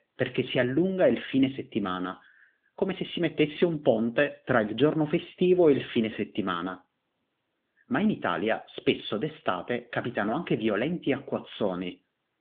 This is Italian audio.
perché si allunga il fine settimana come se si mettesse un ponte tra il giorno festivo e il fine settimana. Ma in Italia, spesso d'estate, capitano anche violenti acquazzoni.